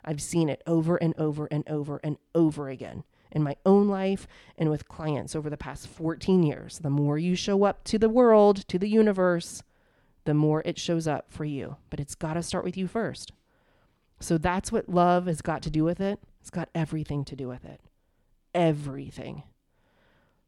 I've seen it over and over and over and over again in my own life and with clients over the past 14 years. The more you show up to the world, to the universe, the more it shows up for you. But it's got to start with you first. So that's what love has got to do with it. It's got everything to do with it. Everything.